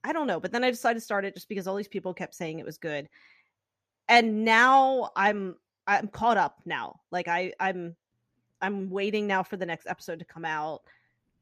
I don't know, but then I decided to start it just because all these people kept saying it was good, and now I'm I'm caught up now. Like I I'm I'm waiting now for the next episode to come out,